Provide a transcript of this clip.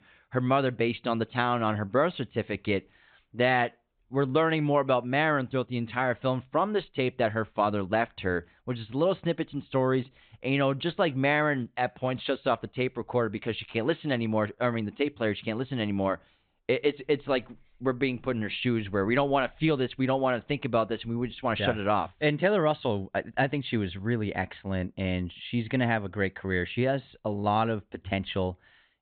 her mother based on the town on her birth certificate that we're learning more about Marin throughout the entire film from this tape that her father left her, which is little snippets and stories. And you know, just like Marin, at points shuts off the tape recorder because she can't listen anymore. I mean, the tape player she can't listen anymore. It's it's like we're being put in her shoes where we don't want to feel this, we don't want to think about this, and we just want to yeah. shut it off. And Taylor Russell, I think she was really excellent, and she's going to have a great career. She has a lot of potential,